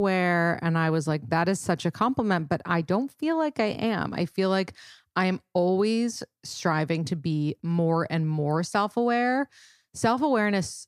and i was like that is such a compliment but i don't feel like i am i feel like i'm always striving to be more and more self-aware self-awareness